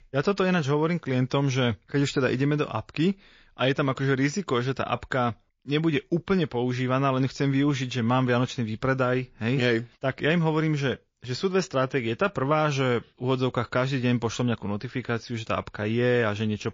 Ja toto ináč hovorím klientom, že keď už teda ideme do apky a je tam akože riziko, že tá apka nebude úplne používaná, len chcem využiť, že mám vianočný výpredaj, hej? tak ja im hovorím, že, že sú dve stratégie. Tá prvá, že v úvodzovkách každý deň pošlom nejakú notifikáciu, že tá apka je a že niečo